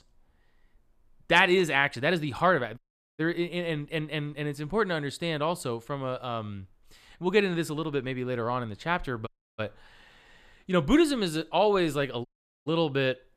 that is action that is the heart of it there and and and and it's important to understand also from a um we'll get into this a little bit maybe later on in the chapter, but you know Buddhism is always like a little bit